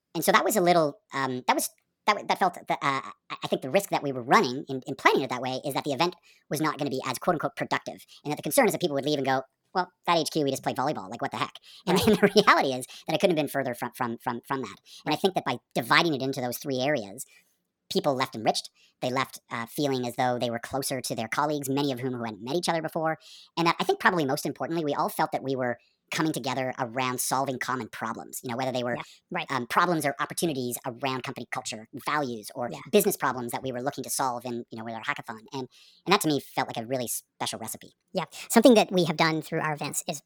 and so that was a little um, that was that that felt that uh, I, I think the risk that we were running in in planning it that way is that the event was not going to be as quote-unquote productive and that the concern is that people would leave and go well that hq we just played volleyball like what the heck and right. then the reality is that it couldn't have been further from from from from that and right. i think that by dividing it into those three areas people left enriched they left uh, feeling as though they were closer to their colleagues many of whom who hadn't met each other before and that i think probably most importantly we all felt that we were coming together around solving common problems you know whether they were yeah, right. um, problems or opportunities around company culture values or yeah. business problems that we were looking to solve in you know with our hackathon and and that to me felt like a really special recipe yeah, something that we have done through our events is